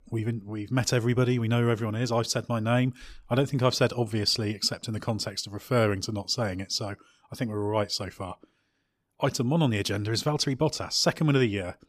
We've been, we've met everybody. We know who everyone is. I've said my name. I don't think I've said obviously, except in the context of referring to not saying it. So, I think we're all right so far. Item one on the agenda is Valtteri Bottas, second one of the year,